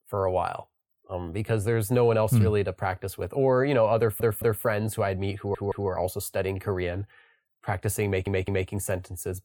for a while, um because there's no one else mm. really to practice with, or you know other friends who I'd meet who are also studying Korean practicing making sentences,